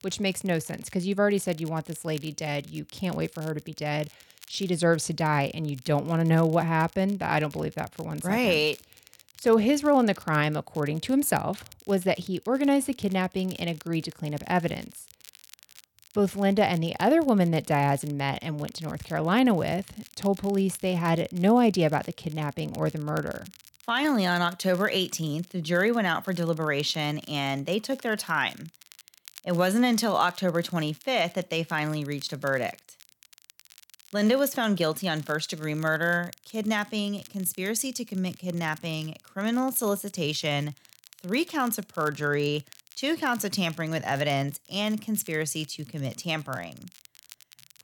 which makes no sense. Cause you've already said you want this lady dead. You can't wait for her to be dead. She deserves to die and you don't want to know what happened, but I don't believe that for one right. second. Right. So his role in the crime, according to himself, was that he organized the kidnapping and agreed to clean up evidence. Both Linda and the other woman that Diaz met and went to North Carolina with told police they had no idea about the kidnapping or the murder. Finally, on October 18th, the jury went out for deliberation, and they took their time. It wasn't until October 25th that they finally reached a verdict. Linda was found guilty on first-degree murder, kidnapping, conspiracy to commit kidnapping, criminal solicitation, three counts of perjury. Two counts of tampering with evidence, and conspiracy to commit tampering.